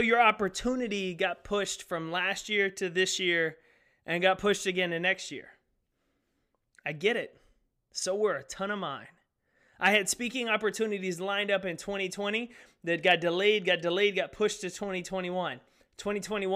your opportunity got pushed from last year to this year, and got pushed again to next year. I get it. So we're a ton of mine. I had speaking opportunities lined up in 2020 that got delayed, got delayed, got pushed to 2021.